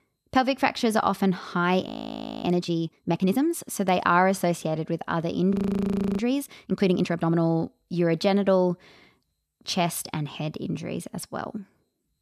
pelvic fractures are often high energy mechanisms so they are associated with other injuries including intra-abdominal urogenital chest and head injuries as well